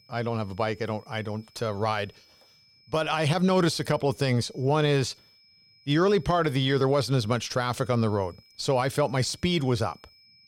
I don't have a bike. I don't. I don't uh, ride. But I have noticed a couple of things. One is the early part of the year, there wasn't as much traffic on the road, so I felt my speed was up.